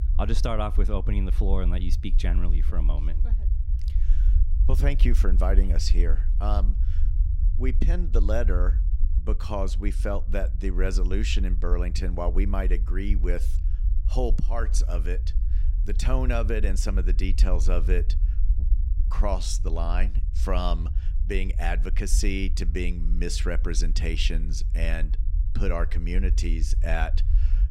just start off with opening the floor and let you speak generally for a moment. Go ahead. Well, thank you for inviting us here. Um, we penned the letter because we felt that the resolution in Burlington while we might agree with whole parts of it, the tone of it and some of the details of it cross the line from being advocacy to being misrepresentations and put our communities at